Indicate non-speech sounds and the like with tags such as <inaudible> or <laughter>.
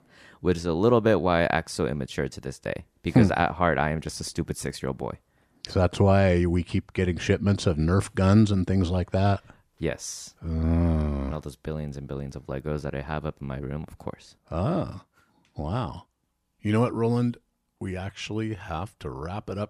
which is a little bit why i act so immature to this day because <laughs> at heart i am just a stupid six year old boy so that's why we keep getting shipments of nerf guns and things like that yes uh, and all those billions and billions of legos that i have up in my room of course oh uh, wow you know what roland we actually have to wrap it